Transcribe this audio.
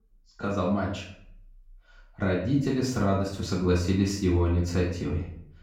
Сказал мальчик. Родители с радостью согласились с его инициативой.